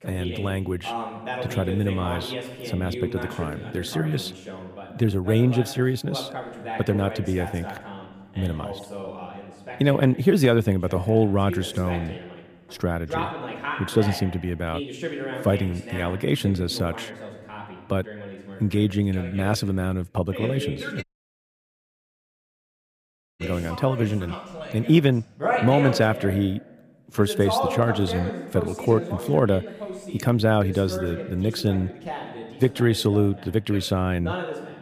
and language to try to minimize some aspect of the crime. They're serious. There's a range of seriousness, but they're not to be, I think, minimized. You know, and here's the other thing about the whole Roger Stone strategy, which doesn't seem to be about fighting the allegations as such, but engaging in a massive amount of public relations and going on television. And, and even moments after he first faced the charges in federal court in Florida, he comes out, he does the, the Nixon victory salute, the victory sign,